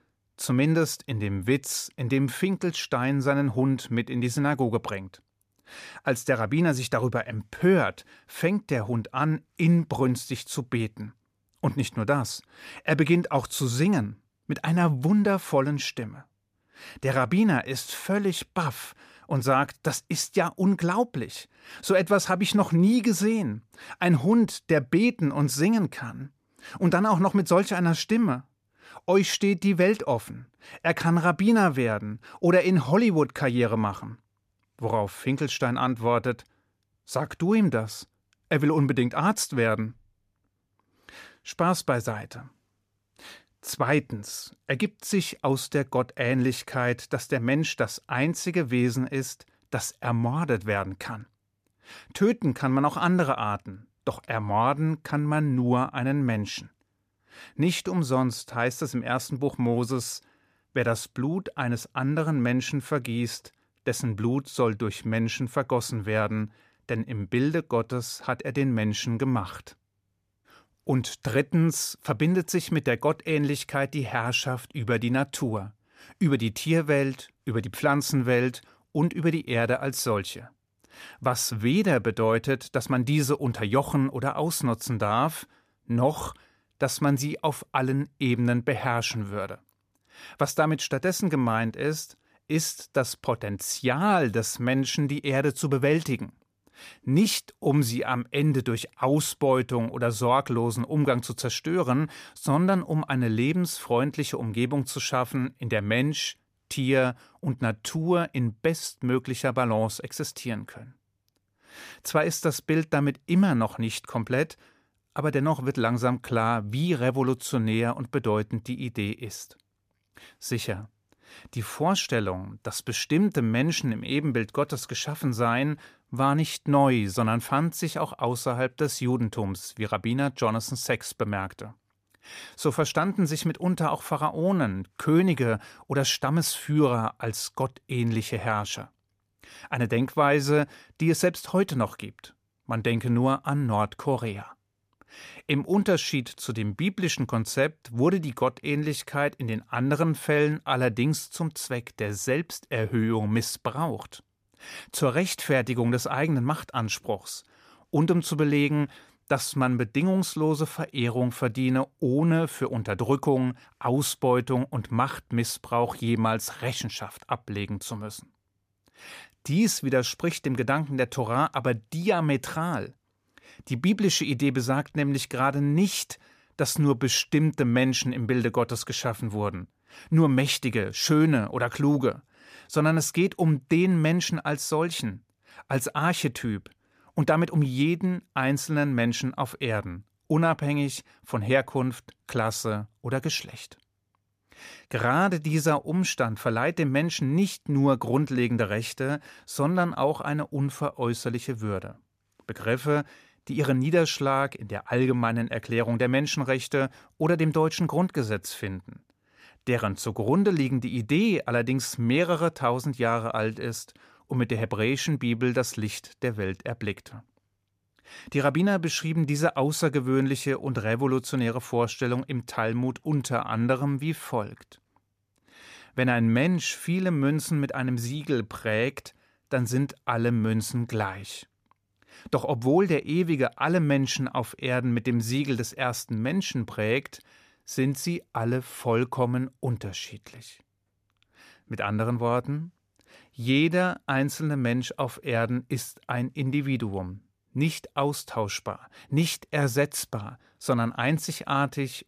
zumindest in dem Witz, in dem Finkelstein seinen Hund mit in die Synagoge bringt. Als der Rabbiner sich darüber empört, fängt der Hund an, inbrünstig zu beten. Und nicht nur das, er beginnt auch zu singen. Mit einer wundervollen Stimme. Der Rabbiner ist völlig baff und sagt: Das ist ja unglaublich. So etwas habe ich noch nie gesehen. Ein Hund, der beten und singen kann. Und dann auch noch mit solch einer Stimme. Euch steht die Welt offen. Er kann Rabbiner werden oder in Hollywood Karriere machen. Worauf Finkelstein antwortet, sag du ihm das. Er will unbedingt Arzt werden. Spaß beiseite. Zweitens ergibt sich aus der Gottähnlichkeit, dass der Mensch das einzige Wesen ist, das ermordet werden kann. Töten kann man auch andere Arten, doch ermorden kann man nur einen Menschen. Nicht umsonst heißt es im ersten Buch Moses Wer das Blut eines anderen Menschen vergießt, dessen Blut soll durch Menschen vergossen werden, denn im Bilde Gottes hat er den Menschen gemacht. Und drittens verbindet sich mit der Gottähnlichkeit die Herrschaft über die Natur, über die Tierwelt, über die Pflanzenwelt und über die Erde als solche. Was weder bedeutet, dass man diese unterjochen oder ausnutzen darf, noch, dass man sie auf allen Ebenen beherrschen würde. Was damit stattdessen gemeint ist, ist das Potenzial des Menschen, die Erde zu bewältigen. Nicht, um sie am Ende durch Ausbeutung oder sorglosen Umgang zu zerstören, sondern um eine lebensfreundliche Umgebung zu schaffen, in der Mensch, Tier und Natur in bestmöglicher Balance existieren können. Zwar ist das Bild damit immer noch nicht komplett, aber dennoch wird langsam klar, wie revolutionär und bedeutend die Idee ist. Sicher, die Vorstellung, dass bestimmte Menschen im Ebenbild Gottes geschaffen seien, war nicht neu, sondern fand sich auch außerhalb des Judentums, wie Rabbiner Jonathan Sachs bemerkte. So verstanden sich mitunter auch Pharaonen, Könige oder Stammesführer als gottähnliche Herrscher. Eine Denkweise, die es selbst heute noch gibt. Man denke nur an Nordkorea. Im Unterschied zu dem biblischen Konzept wurde die Gottähnlichkeit in den anderen Fällen allerdings zum Zweck der Selbsterhöhung missbraucht, zur Rechtfertigung des eigenen Machtanspruchs und um zu belegen, dass man bedingungslose Verehrung verdiene, ohne für Unterdrückung, Ausbeutung und Machtmissbrauch jemals Rechenschaft ablegen zu müssen. Dies widerspricht dem Gedanken der Torah aber diametral die biblische Idee besagt nämlich gerade nicht, dass nur bestimmte Menschen im Bilde Gottes geschaffen wurden, nur mächtige, schöne oder kluge, sondern es geht um den Menschen als solchen, als Archetyp und damit um jeden einzelnen Menschen auf Erden, unabhängig von Herkunft, Klasse oder Geschlecht. Gerade dieser Umstand verleiht dem Menschen nicht nur grundlegende Rechte, sondern auch eine unveräußerliche Würde. Begriffe, die ihren Niederschlag in der allgemeinen Erklärung der Menschenrechte oder dem deutschen Grundgesetz finden, deren zugrunde liegende Idee allerdings mehrere tausend Jahre alt ist und mit der hebräischen Bibel das Licht der Welt erblickte. Die Rabbiner beschrieben diese außergewöhnliche und revolutionäre Vorstellung im Talmud unter anderem wie folgt Wenn ein Mensch viele Münzen mit einem Siegel prägt, dann sind alle Münzen gleich. Doch obwohl der Ewige alle Menschen auf Erden mit dem Siegel des ersten Menschen prägt, sind sie alle vollkommen unterschiedlich. Mit anderen Worten? Jeder einzelne Mensch auf Erden ist ein Individuum, nicht austauschbar, nicht ersetzbar, sondern einzigartig